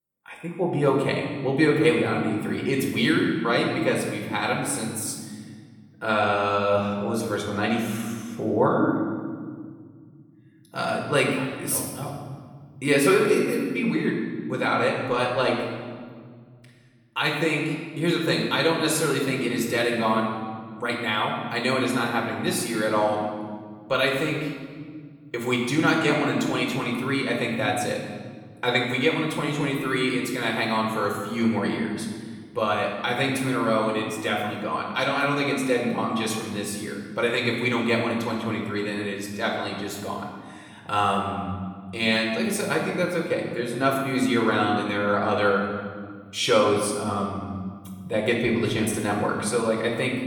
i think we'll be okay we'll be okay without an e3 it's weird right because we've had them since uh what was the first one 94 uh like i don't know yeah so it, it, it'd be weird without it but like i think here's the thing i don't necessarily think it is dead and gone right now i know it is not happening this year at all but i think if we do not get one in 2023 i think that's it I think if we get one in 2023 it's going to hang on for a few more years. But I think two in a row and it's definitely gone. I don't I don't think it's dead and gone just from this year, but I think if we don't get one in 2023 then it is definitely just gone. Um and like I said, I think that's okay. There's enough news year round and there are other shows um that give people the chance to network. So like I think